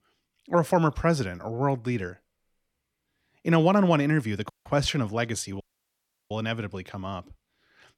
or a former president or world leader. In a one on one interview, the question of legacy will inevitably come up.